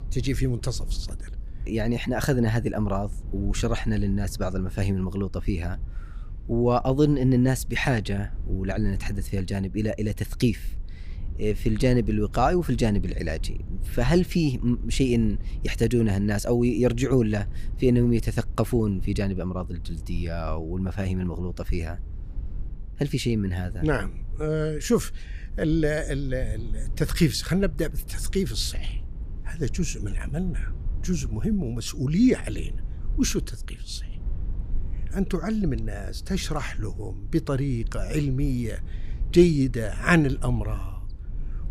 تجي في منتصف الصدر. يعني احنا اخذنا هذه الامراض وشرحنا للناس بعض المفاهيم المغلوطه فيها واظن ان الناس بحاجه ولعلنا نتحدث في الجانب الى الى تثقيف في الجانب الوقائي وفي الجانب العلاجي فهل في شيء يحتاجونه الناس او يرجعون له في انهم يتثقفون في جانب امراض الجلديه والمفاهيم المغلوطه فيها هل في شيء من هذا نعم شوف التثقيف خلينا نبدا بالتثقيف الصحي هذا جزء من عملنا جزء مهم ومسؤولية علينا وشو التثقيف الصحي أن تعلم الناس تشرح لهم بطريقة علمية جيدة عن الأمراض